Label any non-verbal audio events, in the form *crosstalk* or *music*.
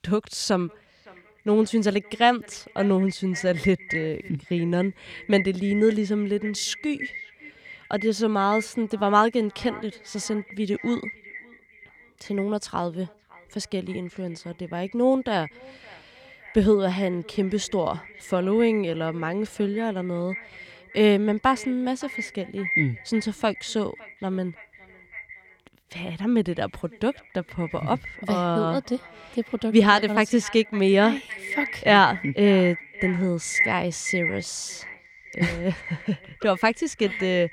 som nogen synes er lidt grimt, og nogen synes er lidt øh, grineren, men det lignede ligesom lidt en sky, og det, er så meget sådan, det var meget genkendeligt, så sendte vi det ud til nogle af 30 forskellige influencer. Det var ikke nogen der behøvede at have en kæmpe stor following eller mange følger eller noget. Øh, men bare sådan en masse forskellige, mm. sådan så folk så, når man hvad er der med det der produkt der popper op? *laughs* hvad og hedder det? Det er produkt. vi har det faktisk også... ikke mere. Ej, fuck. Ja, *laughs* øh, den hedder Sky Cirrus. *laughs* øh, det var faktisk et